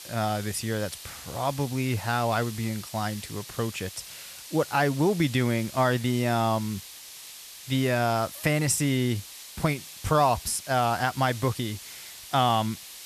this year, that's probably how I would be inclined to approach it. What I will be doing are the um, the uh, fantasy point props uh, at my bookie. Um,